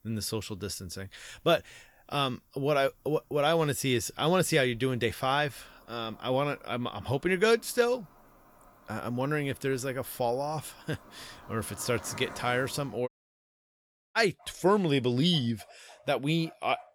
than the social distancing but um, what i what, what i want to see is i want to see how you're doing day 5 um, i want to I'm, I'm hoping you're good still i'm wondering if there's like a fall off or if it starts to get tiresome or i firmly believe that we are-